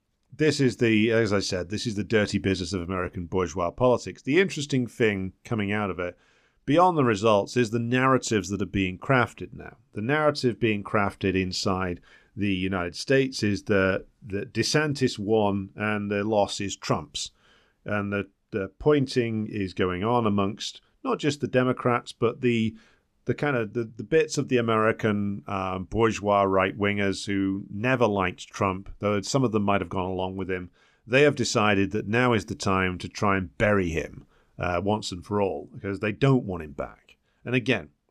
this is the, as I said, this is the dirty business of American bourgeois politics. The interesting thing coming out of it. Beyond the results is the narratives that are being crafted now. The narrative being crafted inside the United States is that, that DeSantis won and their loss is Trump's. And the, the pointing is going on amongst not just the Democrats, but the, the, kind of the, the bits of the American uh, bourgeois right wingers who never liked Trump, though some of them might have gone along with him. They have decided that now is the time to try and bury him. Uh, once and for all, because they don't want him back. And again,